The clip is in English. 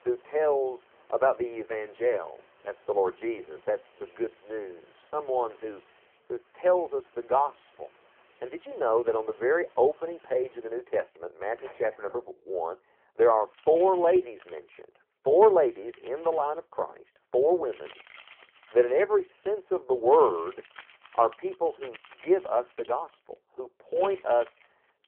who tells about the evangel. That's the Lord Jesus. That's the good news. Someone who who tells us the gospel. And did you know that on the very opening page of the New Testament, Matthew chapter number one, there are four ladies mentioned. Four ladies in the line of Christ. Four women. That in every sense of the word are people who give us the gospel, who point us